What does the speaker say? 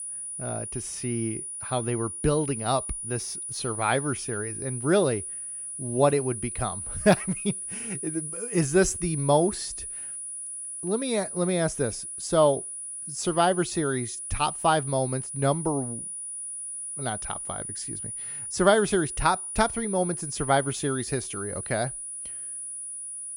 to see how they were building up this Survivor Series and really what it would become. I mean, is this the most? Let me let me ask this. So, Survivor Series top five moments number not top 5, excuse me. Survivor Series top top 3 moments in Survivor Series history, okay?